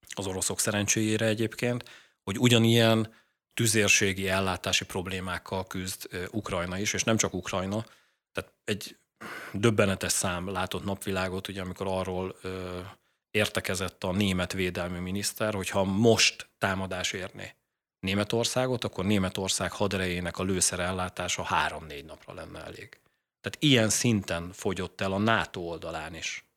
az oroszok szerencséjére egyébként, hogy ugyanilyen tűzérségi ellátási problémákkal küzd Ukrajna is, és nem csak Ukrajna, tehát egy Döbbenetes szám látott napvilágot, ugye, amikor arról ö, értekezett a német védelmi miniszter, hogyha most támadás érné Németországot, akkor Németország haderejének a lőszerellátása 3-4 napra lenne elég. Tehát ilyen szinten fogyott el a NATO oldalán is